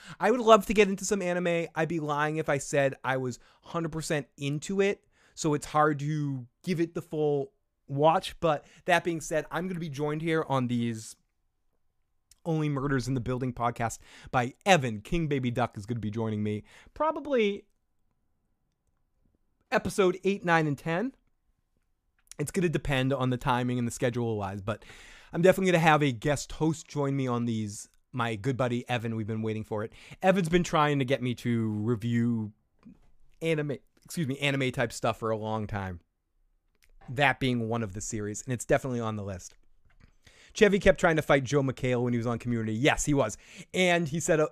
I would love to get into some anime. I'd be lying if I said I was hundred percent into it, so it's hard to give it the full watch. But that being said, I'm going to be joined here on these Only Murders in the Building podcast by Evan King. Baby Duck is going to be joining me, probably episode eight, nine, and ten. It's gonna depend on the timing and the schedule-wise, but I'm definitely gonna have a guest host join me on these. My good buddy Evan, we've been waiting for it. Evan's been trying to get me to review anime, excuse me, anime-type stuff for a long time. That being one of the series, and it's definitely on the list. Chevy kept trying to fight Joe McHale when he was on Community. Yes, he was, and he said,